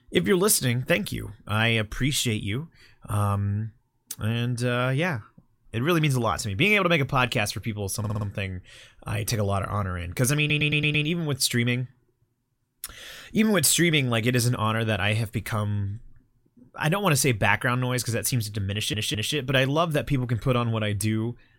if you're listening, thank you, I appreciate you. Um, and uh, yeah, it really means a lot to me being able to make a podcast for people is something I take a lot of honor in because I mean, even with streaming. Even with streaming, like it is an honor that I have become. I don't want to say background noise because that seems to diminish it, but I love that people can put on what I do